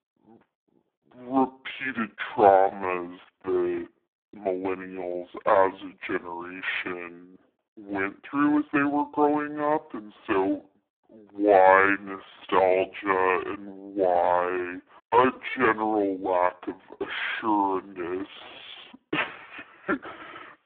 repeated traumas that millennials as a generation went through as they were growing up and so why nostalgia and why a general lack of assurance